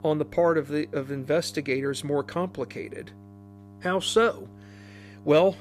on the part of the of investigators more complicated how so well